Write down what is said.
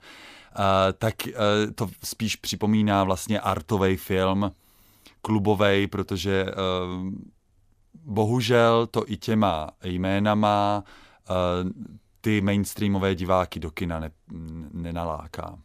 Uh, tak uh, to spíš připomíná vlastně artový film klubovej, Protože uh, bohužel, to i těma jménama uh, ty mainstreamové diváky do kina ne- n- nenaláká.